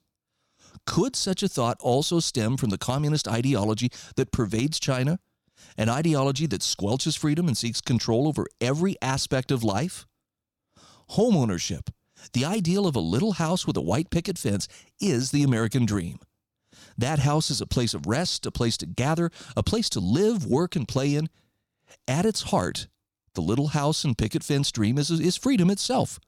Could such a thought also stem from the communist ideology that pervades China? An ideology that squelches freedom and seeks control over every aspect of life? Homeownership, the ideal of a little house with a white picket fence, is the American dream. That house is a place of rest, a place to gather, a place to live, work, and play in. At its heart, the little house and picket fence dream is, is freedom itself,